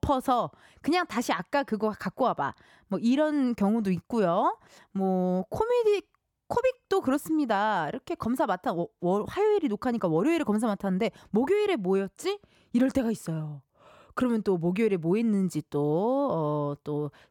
그냥 다시 아까 그거 갖고 와봐. 뭐 이런 경우도 있고요. 뭐 코미디, 코빅도 그렇습니다. 이렇게 검사 맡아, 월, 화요일이 녹화니까 월요일에 검사 맡았는데, 목요일에 뭐였지? 이럴 때가 있어요. 그러면 또 목요일에 뭐 했는지 또, 어, 또,